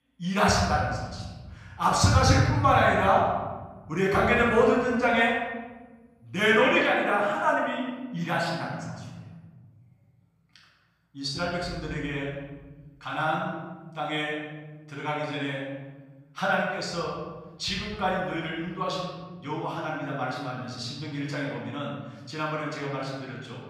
일하신다는 사실이에요. 앞서가실 뿐만 아니라, 우리의 관계된 모든 현장에 내 노력이 아니라 하나님이 일하신다는 사실이에요. 이스라엘 백성들에게 가나안 땅에 들어가기 전에 하나님께서 지금까지 너희를 인도하신 여와 하나님이다 말씀하시면서 신명기 1장에 보면은 지난번에 제가 말씀드렸죠.